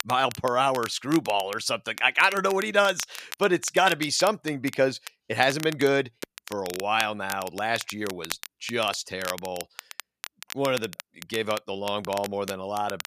mile per hour screwball or something like, i don't know what he does but it's got to be something because it hasn't been good for a while now last year was just terrible one of the gave up the long ball more than a lot of